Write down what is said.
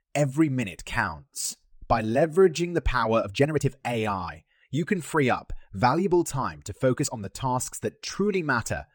every minute counts. By leveraging the power of generative AI, you can free up valuable time to focus on the tasks that truly matter,